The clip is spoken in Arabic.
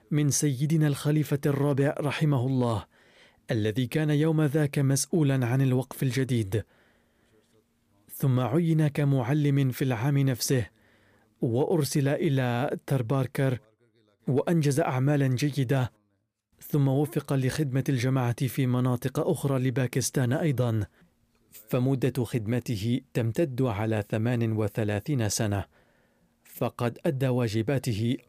من سيدنا الخليفة الرابع رحمه الله، الذي كان يوم ذاك مسؤولا عن الوقف الجديد. ثم عين كمعلم في العام نفسه وأرسل إلى ترباركر وأنجز أعمالا جيدة ثم وفق لخدمة الجماعة في مناطق أخرى لباكستان أيضا فمدة خدمته تمتد على 38 سنة فقد أدى واجباته